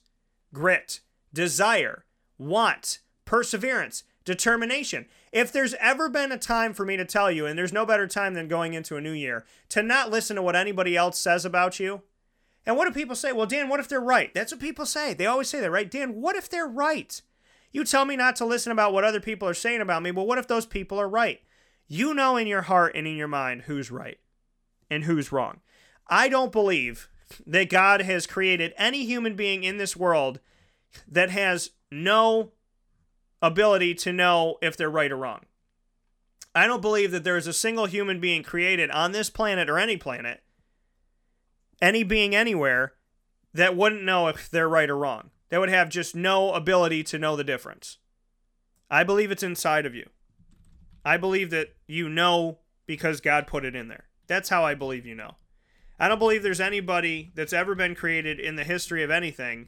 grit, desire, want, perseverance, determination. If there's ever been a time for me to tell you, and there's no better time than going into a new year to not listen to what anybody else says about you, and what do people say? Well, Dan, what if they're right? That's what people say. They always say that, right? Dan, what if they're right? You tell me not to listen about what other people are saying about me. Well, what if those people are right? You know in your heart and in your mind who's right and who's wrong. I don't believe that God has created any human being in this world that has no ability to know if they're right or wrong. I don't believe that there's a single human being created on this planet or any planet any being anywhere that wouldn't know if they're right or wrong. They would have just no ability to know the difference. I believe it's inside of you. I believe that you know because God put it in there. That's how I believe you know. I don't believe there's anybody that's ever been created in the history of anything